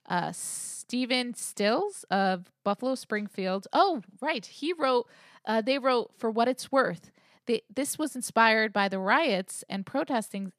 Uh, Stephen Stills of Buffalo Springfield, oh, right. He wrote, uh, they wrote, For what It's Worth. They, this was inspired by the riots and protestings